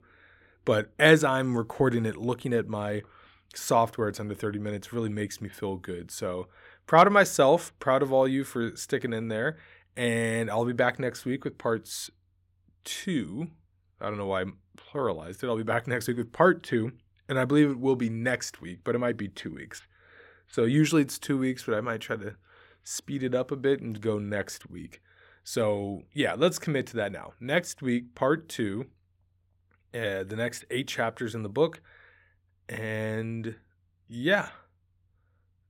but as I'm recording it, looking at my software, it's under thirty minutes. Really makes me feel good. So. Proud of myself, proud of all you for sticking in there. And I'll be back next week with parts two. I don't know why I pluralized it. I'll be back next week with part two. And I believe it will be next week, but it might be two weeks. So usually it's two weeks, but I might try to speed it up a bit and go next week. So yeah, let's commit to that now. Next week, part two, uh, the next eight chapters in the book. And yeah.